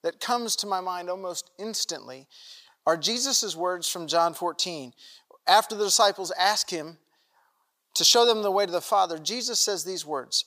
that comes to my mind almost instantly, are Jesus' words from John 14. After the disciples ask him to show them the way to the Father, Jesus says these words